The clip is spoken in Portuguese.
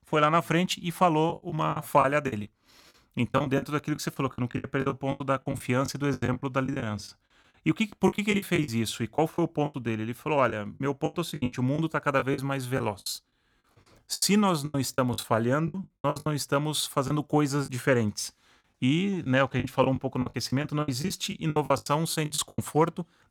foi lá na frente e falou uma falha dele. Então, dentro daquilo que você falou, que eu não queria perder o ponto da confiança e do exemplo da liderança. E o que, por que ele fez isso? E qual foi o ponto dele? Ele falou, olha, meu ponto é o seguinte, o mundo está cada vez mais veloz. Se nós não estamos falhando, nós não estamos fazendo coisas diferentes. E né, o que a gente falou um pouco no aquecimento, não existe inovação sem desconforto,